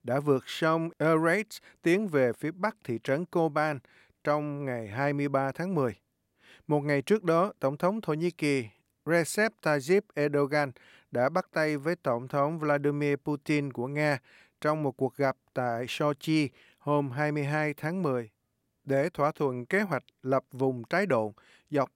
đã vượt sông Eurates tiến về phía bắc thị trấn Koban trong ngày 23 tháng 10. Một ngày trước đó, Tổng thống Thổ Nhĩ Kỳ Recep Tayyip Erdogan đã bắt tay với Tổng thống Vladimir Putin của Nga trong một cuộc gặp tại Sochi hôm 22 tháng 10 để thỏa thuận kế hoạch lập vùng trái độn dọc